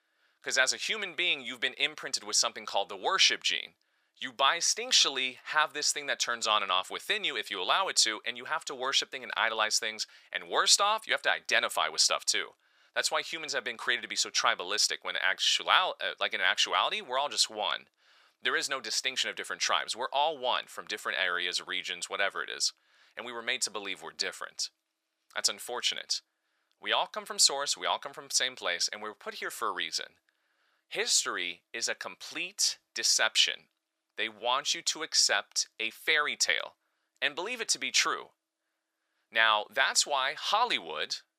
as a human being, you've been imprinted with something called the worship gene. You instinctually have this thing that turns on and off within you if you allow it to, and you have to worship things and idolize things. and worst off, you have to identify with stuff too. That's why humans have been created to be so tribalistic when actual like in actuality, we're all just one. There is no distinction of different tribes. We're all one from different areas, regions, whatever it is. And we were made to believe we're different. That's unfortunate. We all come from source, we all come from the same place and we we're put here for a reason. History is a complete deception. They want you to accept a fairy tale and believe it to be true. Now that's why Hollywood,